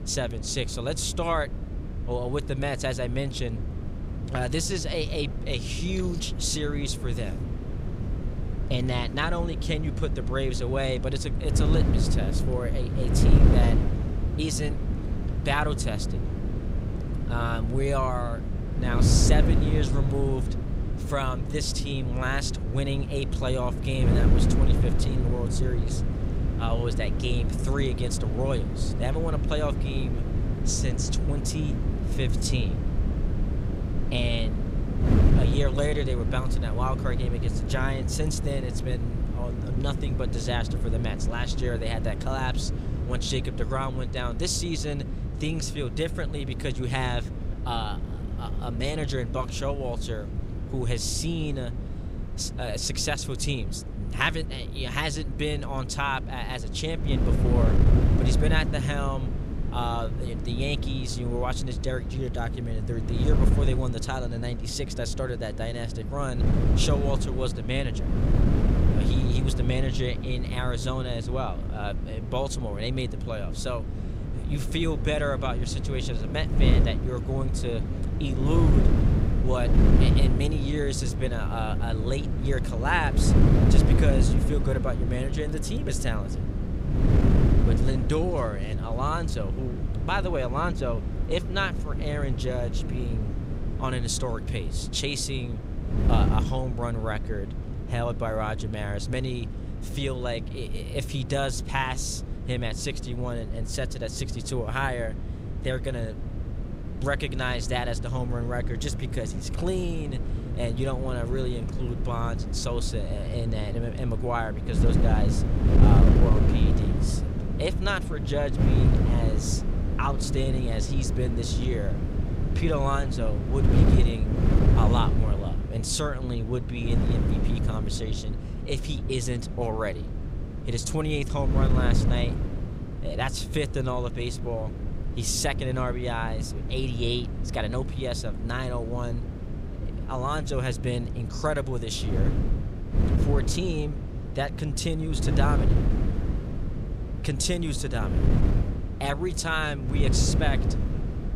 seven six. So let's start with the Mets. As I mentioned, uh, this is a, a a huge series for them. And that not only can you put the Braves away, but it's a it's a litmus test for a, a team that isn't battle tested. Um, we are now seven years removed from this team last winning a playoff game, and that was twenty fifteen in the World Series uh, was that game three against the Royals. They haven't won a playoff game since twenty fifteen. And a year later, they were bouncing that wild card game against the Giants. Since then, it's been oh, nothing but disaster for the Mets. Last year, they had that collapse once Jacob Degrom went down. This season, things feel differently because you have uh, a manager in Buck Showalter who has seen uh, uh, successful teams, haven't uh, hasn't been on top as a champion before, but he's been at the helm. Uh, the Yankees. You know, were watching this Derek Jeter documentary. The, the year before they won the title in '96, that started that dynastic run. Walter was the manager. Uh, he he was the manager in Arizona as well, uh, in Baltimore, and they made the playoffs. So you feel better about your situation as a Met fan that you're going to elude what in many years has been a, a, a late year collapse, just because you feel good about your manager and the team is talented with lindor and alonso who by the way alonso if not for aaron judge being on an historic pace chasing a, a home run record held by roger maris many feel like if he does pass him at 61 and, and sets it at 62 or higher they're gonna Recognize that as the home run record, just because he's clean, and you don't want to really include Bonds and Sosa and, and, and McGuire because those guys uh, were on PEDs. If not for Judge being as outstanding as he's been this year, Pete Alonso would be getting a lot more love, and certainly would be in the MVP conversation if he isn't already. Hit his twenty eighth home run last night. That's fifth in all of baseball he's second in rbi's 88 he's got an ops of 901 alonzo has been incredible this year for a team that continues to dominate continues to dominate every time we expect